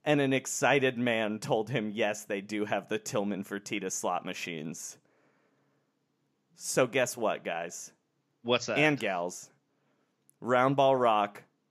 And an excited man told him, "Yes, they do have the Tillman for Tita slot machines." So, guess what, guys? What's up? And gals, round ball rock